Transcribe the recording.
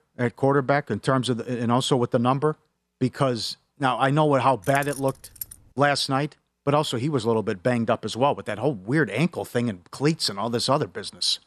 at quarterback in terms of, the, and also with the number, because now I know what, how bad it looked last night. But also, he was a little bit banged up as well with that whole weird ankle thing and cleats and all this other business.